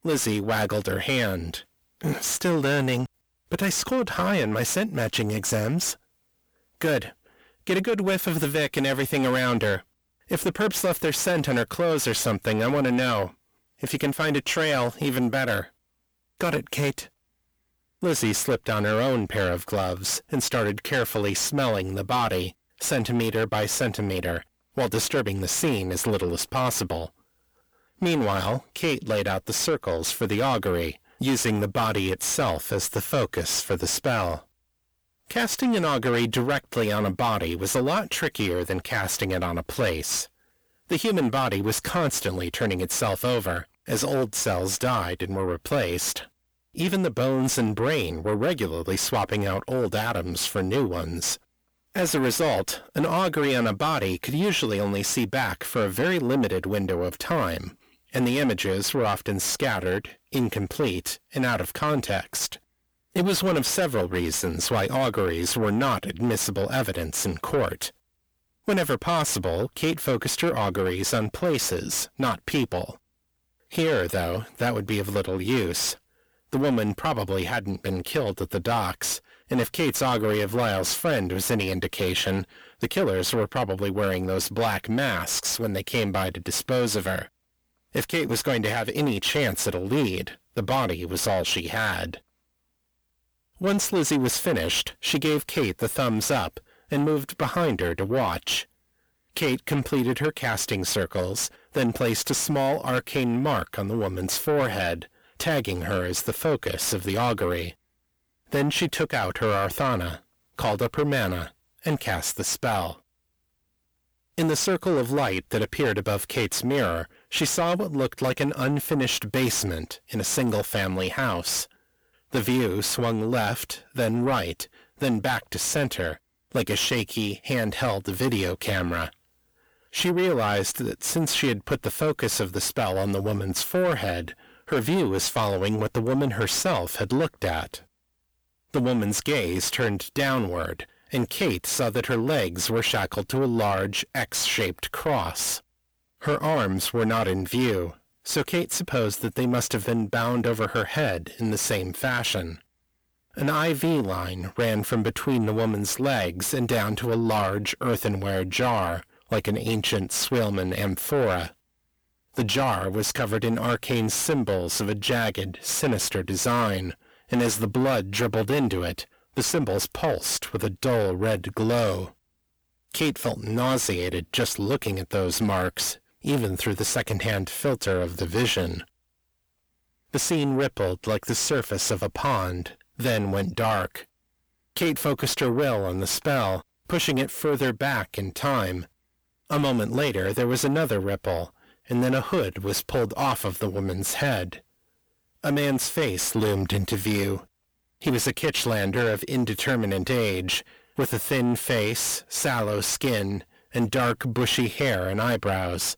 Lizzie waggled her hand. Still learning, but I scored high on my scent matching exams. Good. Get a good whiff of the Vic and everything around her. If the perps left their scent on her clothes or something, I want to know. If you can find a trail, even better. Got it, Kate. Lizzie slipped on her own pair of gloves and started carefully smelling the body, centimeter by centimeter, while disturbing the scene as little as possible. Meanwhile, Kate laid out the circles for the augury, using the body itself as the focus for the spell. Casting an augury directly on a body was a lot trickier than casting it on a place. The human body was constantly turning itself over, as old cells died and were replaced. Even the bones and brain were regularly swapping out old atoms for new ones. As a result, an augury on a body could usually only see back for a very limited window of time, and the images were often scattered, incomplete, and out of context. It was one of several reasons why auguries were not admissible evidence in court. Whenever possible, Kate focused her auguries on places, not people. Here, though, that would be of little use. The woman probably hadn't been killed at the docks, and if Kate's augury of Lyle's friend was any indication, the killers were probably wearing those black masks when they came by to dispose of her. If Kate was going to have any chance at a lead, the body was all she had once lizzie was finished she gave kate the thumbs up and moved behind her to watch kate completed her casting circles then placed a small arcane mark on the woman's forehead tagging her as the focus of the augury then she took out her arthana called up her mana and cast the spell. in the circle of light that appeared above kate's mirror she saw what looked like an unfinished basement in a single family house. The view swung left, then right, then back to center, like a shaky, handheld video camera. She realized that since she had put the focus of the spell on the woman's forehead, her view was following what the woman herself had looked at. The woman's gaze turned downward, and Kate saw that her legs were shackled to a large, X-shaped cross. Her arms were not in view. So Kate supposed that they must have been bound over her head in the same fashion. An IV line ran from between the woman's legs and down to a large earthenware jar, like an ancient Swaleman amphora. The jar was covered in arcane symbols of a jagged, sinister design, and as the blood dribbled into it, the symbols pulsed with a dull red glow. Kate felt nauseated just looking at those marks. Even through the second hand filter of the vision. The scene rippled like the surface of a pond, then went dark. Kate focused her will on the spell, pushing it further back in time. A moment later there was another ripple, and then a hood was pulled off of the woman's head. A man's face loomed into view. He was a Kitchlander of indeterminate age, with a thin face, sallow skin, and dark, bushy hair and eyebrows.